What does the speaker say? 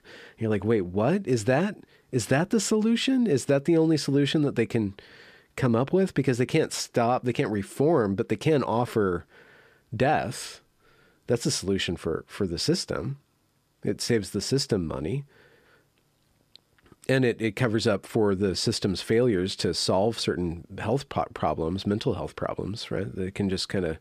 you're like wait what is that is that the solution is that the only solution that they can come up with because they can't stop they can't reform but they can offer death that's a solution for for the system it saves the system money and it, it covers up for the system's failures to solve certain health pro- problems mental health problems right they can just kind of